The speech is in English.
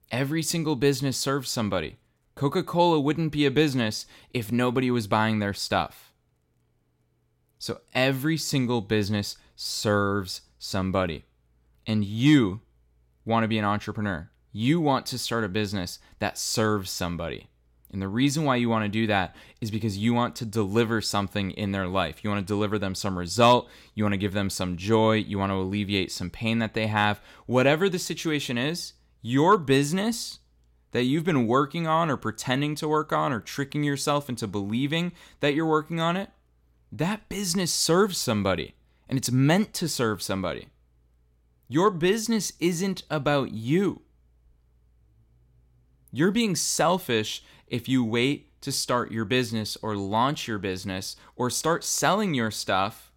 Every single business serves somebody. Coca Cola wouldn't be a business if nobody was buying their stuff. So, every single business serves somebody. And you want to be an entrepreneur. You want to start a business that serves somebody. And the reason why you want to do that is because you want to deliver something in their life. You want to deliver them some result. You want to give them some joy. You want to alleviate some pain that they have. Whatever the situation is, your business that you've been working on or pretending to work on or tricking yourself into believing that you're working on it, that business serves somebody and it's meant to serve somebody. Your business isn't about you. You're being selfish if you wait to start your business or launch your business or start selling your stuff